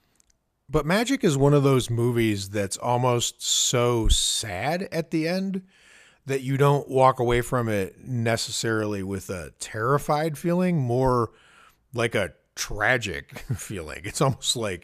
But Magic is one of those movies that's almost so sad at the end that you don't walk away from it necessarily with a terrified feeling, more like a tragic feeling. It's almost